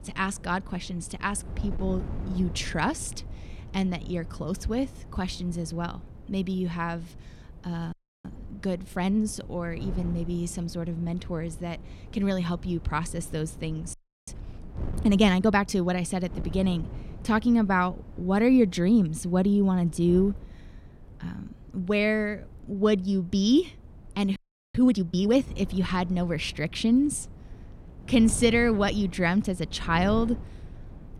to ask God questions, to ask people you trust and that you're close with questions as well. Maybe you have uh, good friends, or even maybe some sort of mentors that can really help you process those things. And again, I go back to what I said at the beginning talking about what are your dreams? What do you want to do? Um, where would you be? And who would you be with if you had no restrictions? Consider what you dreamt as a child.